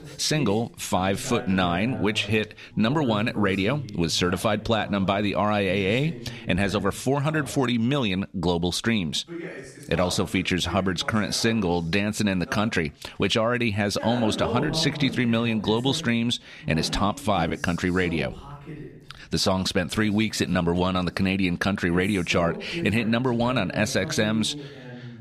single, Five Foot Nine, which hit number one at radio, was certified platinum by the RIAA, and has over 440 million global streams. It also features Hubbard's current single, Dancin' in the Country, which already has almost 163 million global streams and is top five at country radio. The song spent three weeks at number one on the Canadian country radio chart and hit number one on SXM's